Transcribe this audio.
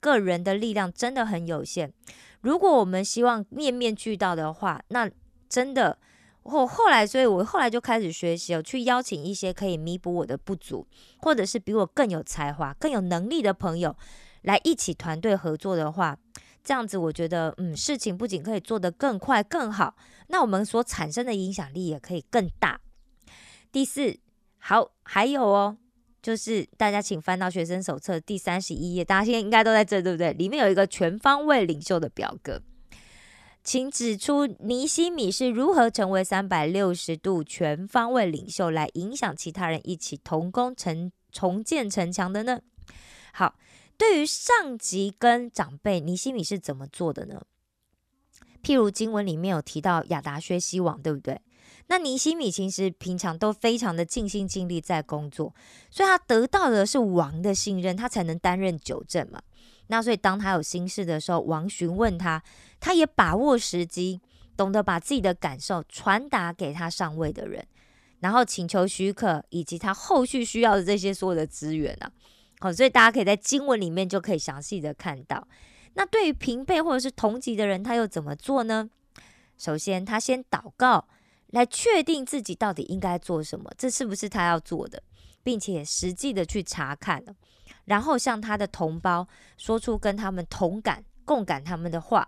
个人的力量真的很有限。如果我们希望面面俱到的话，那真的。我后来，所以我后来就开始学习，去邀请一些可以弥补我的不足，或者是比我更有才华、更有能力的朋友，来一起团队合作的话，这样子我觉得，嗯，事情不仅可以做得更快、更好，那我们所产生的影响力也可以更大。第四，好，还有哦，就是大家请翻到学生手册第三十一页，大家现在应该都在这，对不对？里面有一个全方位领袖的表格。请指出尼西米是如何成为三百六十度全方位领袖，来影响其他人一起同工成重建城墙的呢？好，对于上级跟长辈，尼西米是怎么做的呢？譬如经文里面有提到雅达薛西王，对不对？那尼西米其实平常都非常的尽心尽力在工作，所以他得到的是王的信任，他才能担任九正嘛。那所以，当他有心事的时候，王询问他，他也把握时机，懂得把自己的感受传达给他上位的人，然后请求许可，以及他后续需要的这些所有的资源啊。好、哦，所以大家可以在经文里面就可以详细的看到。那对于平辈或者是同级的人，他又怎么做呢？首先，他先祷告，来确定自己到底应该做什么，这是不是他要做的？并且实际的去查看然后向他的同胞说出跟他们同感共感他们的话